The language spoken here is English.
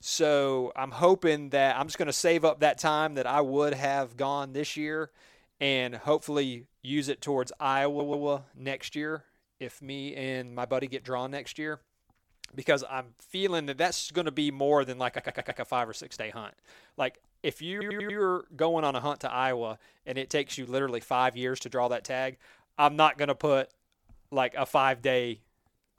So I'm hoping that I'm just going to save up that time that I would have gone this year and hopefully. Use it towards Iowa next year if me and my buddy get drawn next year, because I'm feeling that that's going to be more than like a five or six day hunt. Like if you're going on a hunt to Iowa and it takes you literally five years to draw that tag, I'm not going to put like a five day